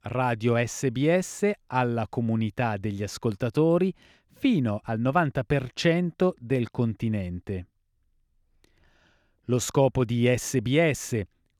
Radio SBS alla comunità degli ascoltatori fino al 90% del continente. Lo scopo di SBS